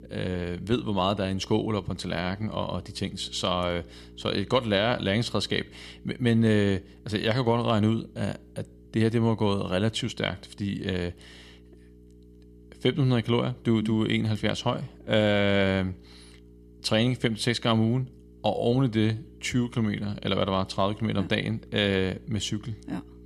øh, ved, hvor meget der er i en skål eller på en tallerken og, og de ting. Så, øh, så et godt læringsredskab. Men øh, altså, jeg kan godt regne ud, at, at det her det må have gået relativt stærkt, fordi øh, 1.500 kalorier, du, du er 71 høj. Øh, Træning 5-6 gange om ugen, og oven i det 20 km, eller hvad der var, 30 km om ja. dagen øh, med cykel ja.